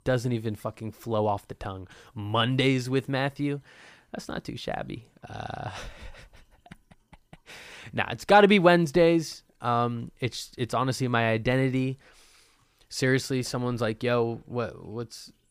doesn't even fucking flow off the tongue. Mondays with Matthew, that's not too shabby. Uh, now nah, it's got to be Wednesdays. Um, it's it's honestly my identity. Seriously, someone's like, yo, what what's